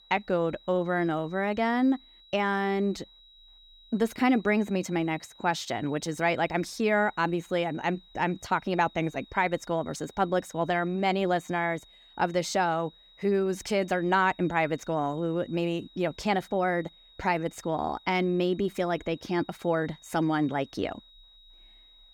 echoed over and over again, and. This kind of brings me to my next question, which is right? Like I'm here, obviously i'm i'm I'm talking about things like private school versus public school, there are many listeners of the show whose kids are not in private school, who maybe you know can't afford private school and maybe feel like they can't afford someone like you.